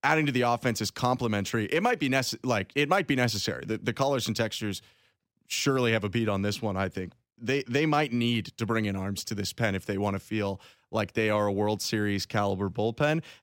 adding to the offense is complimentary. It might be nece- like it might be necessary. The, the colors and textures surely have a beat on this one. I think they they might need to bring in arms to this pen if they want to feel like they are a world series caliber bullpen